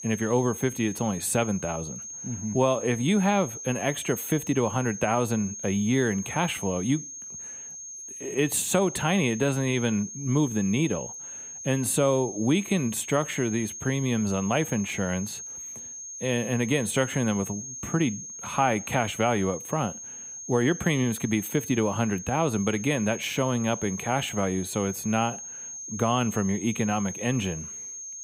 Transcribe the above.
And if you're over fifty, it's only seven thousand. Mm-hmm. Well, if you have an extra fifty to a hundred thousand a year in cash flow, you it's so tiny it doesn't even move the needle. And so we can structure these premiums on life insurance and, and again structuring them with a pretty high cash value up front. Where your premiums could be fifty to a hundred thousand, but again, that's showing up in cash value, so it's not gone from your economic engine.